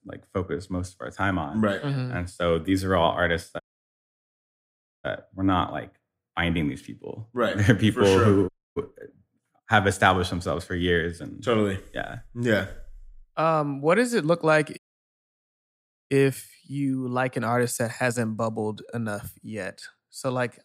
like focus most of our time on. Right. Mm-hmm. And so these are all artists that we're not like finding these people. Right. They're people sure. who. Have established themselves for years. And totally. Yeah. Yeah. Um, what does it look like if you like an artist that hasn't bubbled enough yet? So, like,